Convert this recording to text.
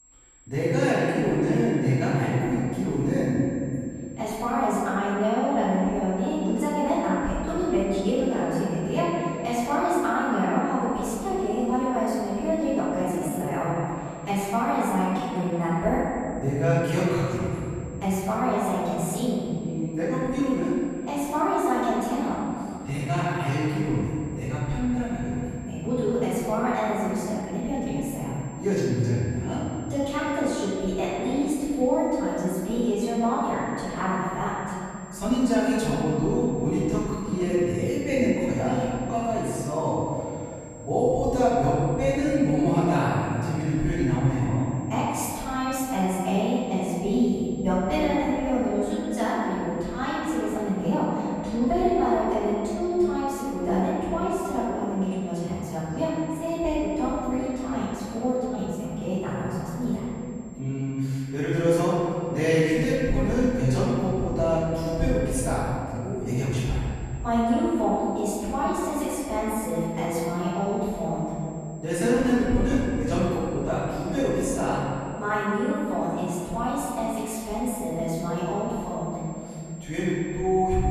내가 알기로는, 내가 알고 있기로는. As far as I know라는 표현이 문장의 맨 앞에 또는 맨 뒤에도 나올 수 있는데요. As far as I know하고 비슷하게 활용할 수 있는 표현들이 몇 가지 있어요. As far as I can remember. 내가 기억하기로는. As far as I can see. 음, 내가 보기로는. As far as I can tell. 내가 알기로는, 내가 판단하기로는. 네, 모두 as far as로 시작하는 표현들이었어요. 이어지는 문장입니다. 선인장이 적어도 모니터 크기의 4배는 커야 효과가 있어. 뭐보다 몇 배는 뭐뭐하다 라는 재미있는 표현이 나오네요. x times as a as b 몇 배라는 표현으로 숫자 그리고 times를 썼는데요. 두 배를 말할 때는 two times보다는 twice라고 하는 게좀더 자연스럽고요. 세 배부터 three times, four times 이렇게 나눠서 씁니다. 음, 예를 들어서 내 휴대폰은 예전 것보다 두 배로 비싸다고 얘기하고 싶어요. My new phone is twice as expensive as my old phone. 내 새로운 핸드폰은 예전 것보다 두 배로 비싸. My new phone is twice as expensive as my old phone. 뒤에는 또